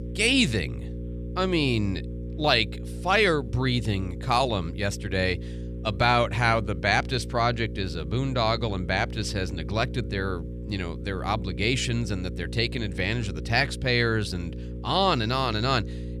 I mean, like fire breathing column yesterday about how the Baptist project is a boondoggle and Baptist has neglected their you know their obligations and that they're taking advantage of the taxpayers and on and on and on